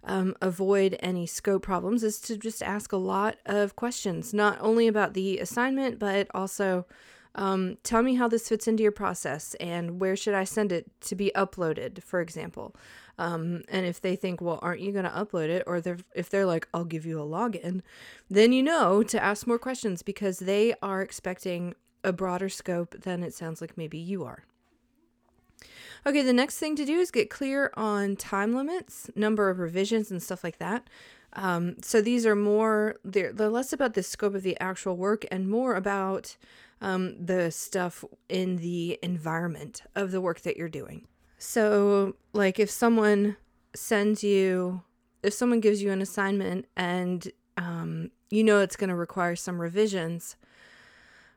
um, avoid any scope problems is to just ask a lot of questions, not only about the assignment, but also um, tell me how this fits into your process and where should I send it to be uploaded, for example. Um, and if they think, well, aren't you going to upload it? Or they're, if they're like, I'll give you a login, then you know to ask more questions because they are expecting a broader scope than it sounds like maybe you are. Okay, the next thing to do is get clear on time limits, number of revisions, and stuff like that. Um, so these are more, they're, they're less about the scope of the actual work and more about um, the stuff in the environment of the work that you're doing. So, like if someone sends you, if someone gives you an assignment and um, you know it's going to require some revisions.